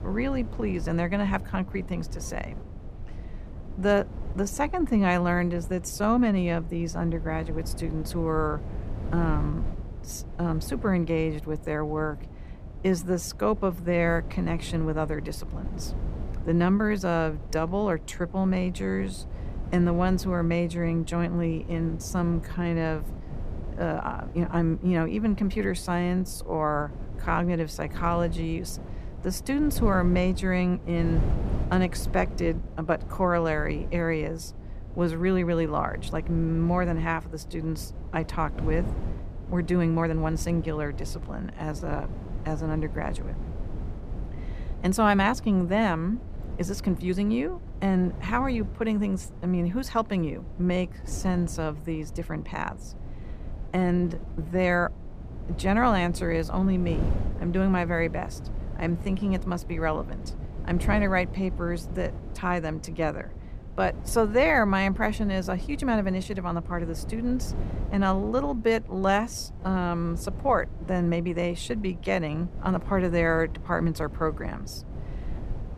really pleased and they're going to have concrete things to say the, the second thing i learned is that so many of these undergraduate students who are um, um, super engaged with their work is the scope of their connection with other disciplines, the numbers of double or triple majors, and the ones who are majoring jointly in some kind of, uh, you know, I'm, you know, even computer science or cognitive psychology. Use, the students who are majoring in unexpected but corollary areas was really really large. Like more than half of the students I talked with were doing more than one singular discipline as a as an undergraduate. And so I'm asking them, is this confusing you? And how are you putting things? I mean, who's helping you make sense of these different paths? And their general answer is only me. I'm doing my very best. I'm thinking it must be relevant. I'm trying to write papers that tie them together. But so there, my impression is a huge amount of initiative on the part of the students, and a little bit less um, support than maybe they should be getting on the part of their departments or programs.